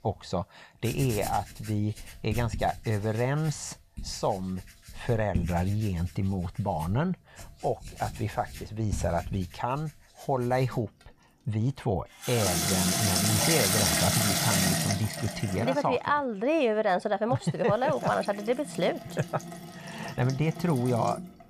också, det är att vi är ganska överens som föräldrar gentemot barnen och att vi faktiskt visar att vi kan hålla ihop vi två, även när vi inte är överens, så att vi kan liksom diskutera saker. – Det är för att vi är aldrig är överens och därför måste vi hålla ihop annars hade det blivit slut. – Nej men det tror jag,